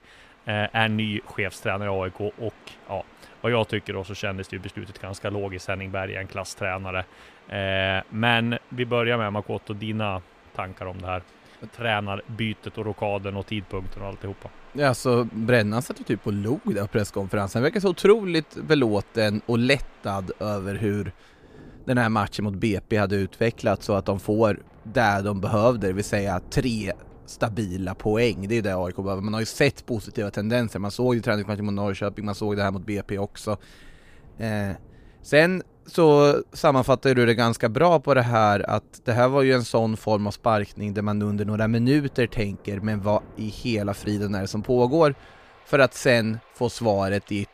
är ny chefstränare i AIK. Och ja, vad jag tycker då så kändes det ju beslutet ganska logiskt. Henning Berg är en klasstränare. Eh, men vi börjar med Makoto, dina tankar om det här. Tränar bytet och rockaden och tidpunkten och alltihopa. Ja alltså, Brännan satt ju typ på log där på presskonferensen. Verkar så otroligt belåten och lättad över hur den här matchen mot BP hade utvecklats så att de får där de behövde, det vill säga tre stabila poäng. Det är ju det ARK behöver. Man har ju sett positiva tendenser. Man såg ju träningsmatchen mot Norrköping, man såg det här mot BP också. Eh. Sen så sammanfattar du det ganska bra på det här, att det här var ju en sån form av sparkning där man under några minuter tänker ”men vad i hela friden är det som pågår?” för att sedan få svaret i